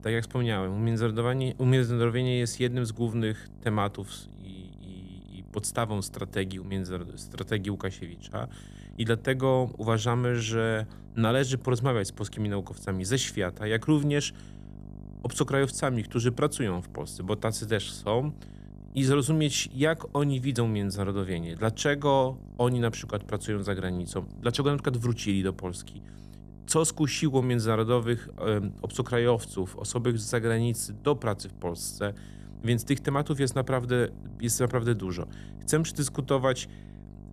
Tak jak wspomniałem, umiędzynarodowienie jest jednym z głównych tematów i, i, i podstawą strategii, strategii Łukasiewicza. I dlatego uważamy, że należy porozmawiać z polskimi naukowcami ze świata, jak również obcokrajowcami, którzy pracują w Polsce, bo tacy też są, i zrozumieć, jak oni widzą międzynarodowienie, dlaczego. Oni na przykład pracują za granicą. Dlaczego na przykład wrócili do Polski? Co skusiło międzynarodowych y, obcokrajowców, osoby z zagranicy do pracy w Polsce? Więc tych tematów jest naprawdę jest naprawdę dużo. Chcę przedyskutować,